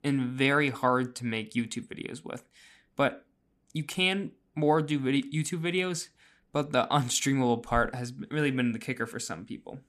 and very hard to make YouTube videos with. but you can more do video- YouTube videos, but the unstreamable part has really been the kicker for some people.